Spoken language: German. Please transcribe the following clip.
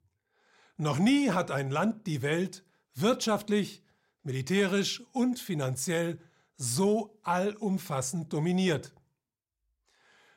Noch nie hat ein Land die Welt wirtschaftlich, militärisch und finanziell so allumfassend dominiert.